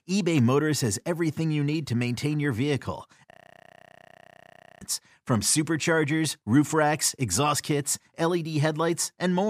eBay Motors has everything you need to maintain your vehicle performance from superchargers, roof racks, exhaust kits, LED headlights, and